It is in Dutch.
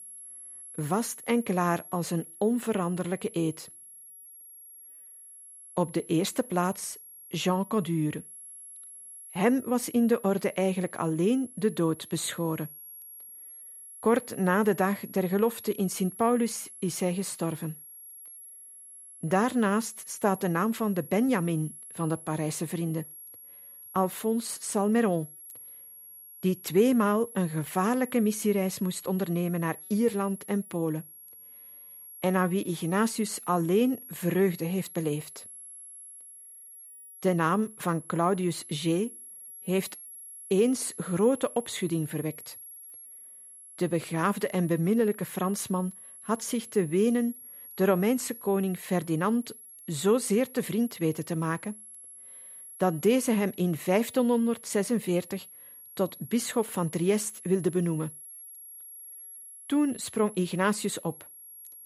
vast en klaar als een onveranderlijke eet. Op de eerste plaats Jean Codure. Hem was in de orde eigenlijk alleen de dood beschoren. Kort na de dag der gelofte in Sint-Paulus is hij gestorven. Daarnaast staat de naam van de Benjamin van de Parijse vrienden, Alphonse Salmeron. Die tweemaal een gevaarlijke missiereis moest ondernemen naar Ierland en Polen, en aan wie Ignatius alleen vreugde heeft beleefd. De naam van Claudius G. heeft eens grote opschudding verwekt. De begaafde en beminnelijke Fransman had zich te wenen de Romeinse koning Ferdinand zo zeer te vriend weten te maken dat deze hem in 1546 tot bisschop van Triest wilde benoemen. Toen sprong Ignatius op.